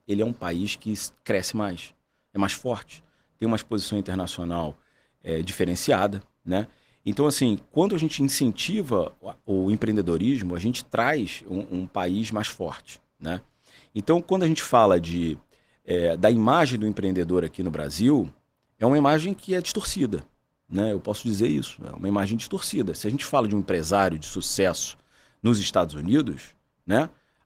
ele é um país que cresce mais mais forte tem uma exposição internacional é, diferenciada né então assim quando a gente incentiva o, o empreendedorismo a gente traz um, um país mais forte né então quando a gente fala de é, da imagem do empreendedor aqui no Brasil é uma imagem que é distorcida né eu posso dizer isso é uma imagem distorcida se a gente fala de um empresário de sucesso nos Estados Unidos né